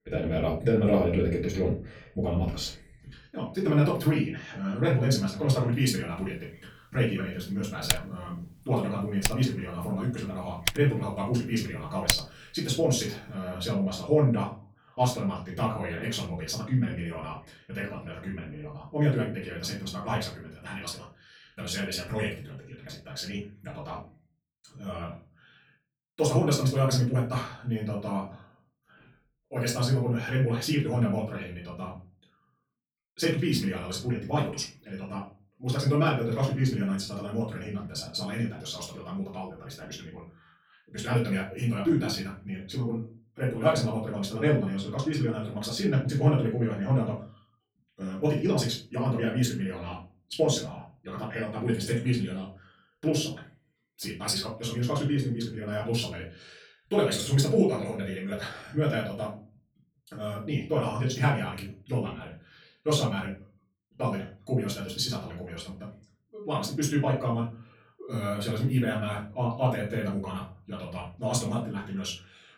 mitä enemmän, rah- mitä enemmän rahaa ja työntekijöitä tietysti on mukana matkassa. Joo, sitten mennään top 3. Red Bull ensimmäisenä, 335 miljoonaa budjetti. Break-even ei tietysti myös pääsee tuotot on niin, että 150 miljoonaa Formula 1 rahaa, Red Bull rahoittaa 65 miljoonaa kaudessa. Sitten sponssit, siellä muun muassa mm. Honda, Aston Martin, Tag Heuer, Exxon Mobil, 110 miljoonaa ja Tech Partnerilta 10 miljoonaa. Omia työntekijöitä 780, tähän ei lasketa tämmöisiä erillisiä projektityöntekijöitä käsittääkseni. Ja tota, öö, Tuosta Hondasta, mistä oli aikaisemmin puhetta, niin tota, oikeastaan silloin kun Red Bull siirtyi Honda-moottoreihin, niin tota, 75 miljoonaa oli se budjettivaikutus. Eli tota, muistaakseni on määritelty, että 25 miljoonaa on itse asiassa on tällainen moottorin hinnat, mitä sä saa olla eniltä, että jos sä ostat joltain muulta tallilta, eli sitä ei pysty, niinku, pysty älyttömiä hintoja pyytää siitä, niin silloin kun Red Bull oli aikaisemmalla moottorivalmistajalla Rellulla, niin olisiko 25 miljoonaa joutunut maksaa sinne, mutta sitten kun Honda tuli kuvioihin, niin Honda antoi ö, motit ilmasiksi ja antoi vielä 50 miljoonaa sponssirahaa, joka ta- heillä ottaa budjetin 75 miljoonaa plussalle, Siitä, tai siis jos on miinus 25, niin 50 miljoonaa jää plussalle, eli todella isoista summista puhutaan ton Honda-diilin myötä. myötä, ja tota... Öö, niin, toi rahahan tietysti häviää ainakin jollain määrin, jossain määrin tallin kuvioista ja tietysti sisartallin kuvioista, mutta varmasti pystyy paikkaamaan. Öö, siellä oli esimerkiksi IBM, ATT mukana ja tota, no Aston Martin lähti myös,